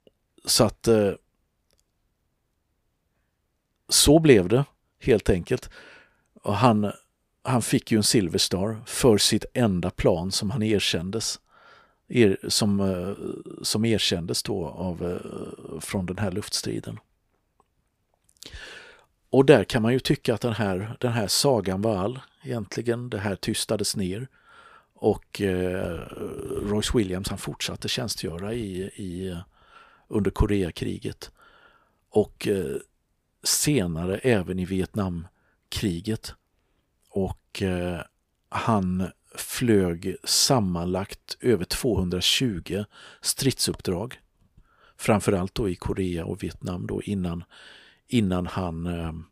så, att, eh, så blev det helt enkelt. och Han han fick ju en silverstjärna för sitt enda plan som han erkändes. Er, som, som erkändes då av, från den här luftstriden. Och där kan man ju tycka att den här, den här sagan var all egentligen. Det här tystades ner. Och eh, Royce Williams han fortsatte tjänstgöra i, i, under Koreakriget. Och eh, senare även i Vietnamkriget. Och han flög sammanlagt över 220 stridsuppdrag. Framförallt i Korea och Vietnam då innan, innan han